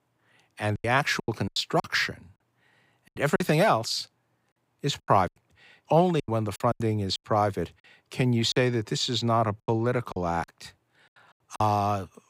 and the actual construction and everything else is private. Only when the funding is private can you say that this is not a political act uh,